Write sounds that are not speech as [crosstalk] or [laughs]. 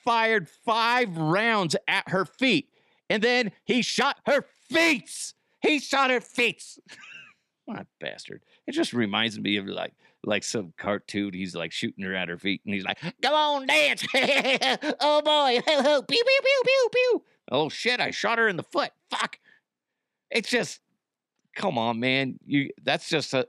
fired five rounds at her feet and then he shot her feet he shot her feet [laughs] my bastard it just reminds me of like like some cartoon he's like shooting her at her feet and he's like come on dance [laughs] oh boy [laughs] pew, pew, pew, pew, pew. oh shit i shot her in the foot fuck it's just come on man you that's just a,